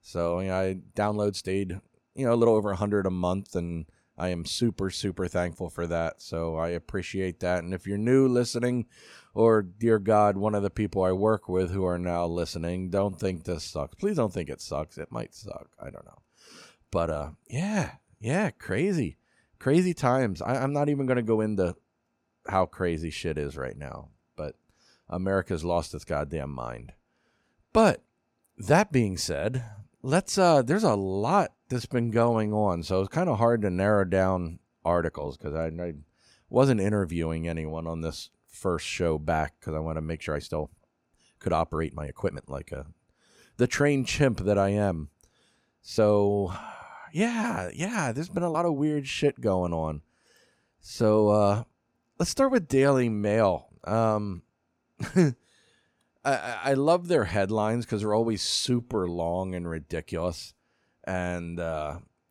so you know, i download stayed you know a little over 100 a month and i am super super thankful for that so i appreciate that and if you're new listening or dear god one of the people i work with who are now listening don't think this sucks please don't think it sucks it might suck i don't know but uh, yeah yeah crazy Crazy times. I, I'm not even going to go into how crazy shit is right now, but America's lost its goddamn mind. But that being said, let's. Uh, there's a lot that's been going on, so it's kind of hard to narrow down articles because I, I wasn't interviewing anyone on this first show back because I want to make sure I still could operate my equipment like a the trained chimp that I am. So yeah yeah there's been a lot of weird shit going on so uh let's start with daily mail um i i love their headlines because they're always super long and ridiculous and uh